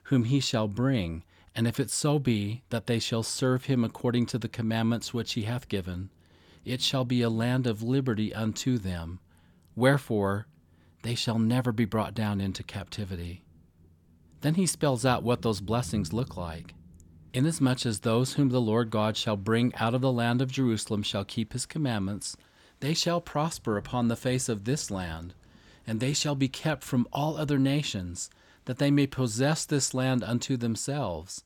whom he shall bring, and if it so be that they shall serve him according to the commandments which he hath given, it shall be a land of liberty unto them. Wherefore they shall never be brought down into captivity. Then he spells out what those blessings look like. Inasmuch as those whom the Lord God shall bring out of the land of Jerusalem shall keep his commandments, they shall prosper upon the face of this land, and they shall be kept from all other nations, that they may possess this land unto themselves.